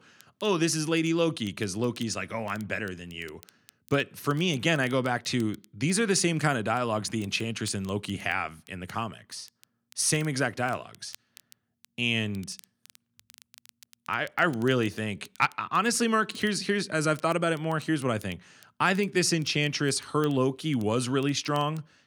"Oh, this is Lady Loki," because Loki's like, "Oh, I'm better than you." But for me, again, I go back to these are the same kind of dialogues the Enchantress and Loki have in the comics, same exact dialogues, and I, I really think, I, honestly, Mark, here's here's as I've thought about it more, here's what I think. I think this enchantress, her Loki was really strong.